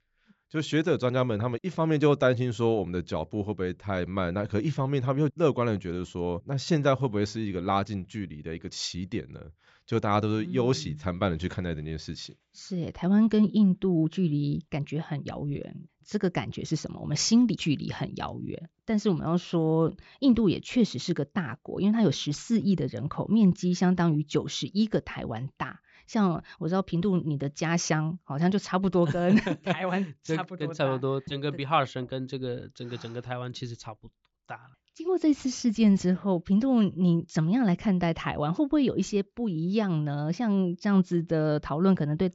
就学者专家们，他们一方面就担心说我们的脚步会不会太慢，那可一方面他们又乐观的觉得说，那现在会不会是一个拉近距离的一个起点呢？就大家都是忧喜参半的去看待这件事情。嗯、是诶，台湾跟印度距离感觉很遥远，这个感觉是什么？我们心理距离很遥远，但是我们要说，印度也确实是个大国，因为它有十四亿的人口，面积相当于九十一个台湾大。像我知道平度，你的家乡好像就差不多跟 台湾差,差不多，差不多整个比哈尔森跟这个整个整个,整个台湾其实差不多大了。经过这次事件之后，平度你怎么样来看待台湾？会不会有一些不一样呢？像这样子的讨论，可能对